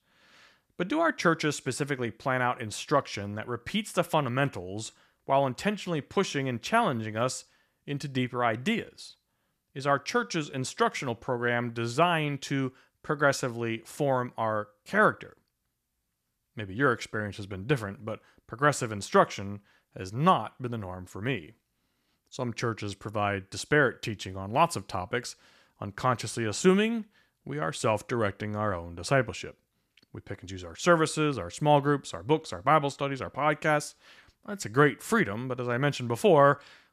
But do our churches specifically plan out instruction that repeats the fundamentals while intentionally pushing and challenging us? Into deeper ideas? Is our church's instructional program designed to progressively form our character? Maybe your experience has been different, but progressive instruction has not been the norm for me. Some churches provide disparate teaching on lots of topics, unconsciously assuming we are self directing our own discipleship. We pick and choose our services, our small groups, our books, our Bible studies, our podcasts. That's a great freedom, but as I mentioned before,